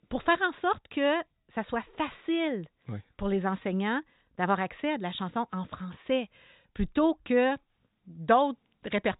pour faire en sorte que ça soit facile oui. pour les enseignants d'avoir accès à de la chanson en français plutôt que d'autres...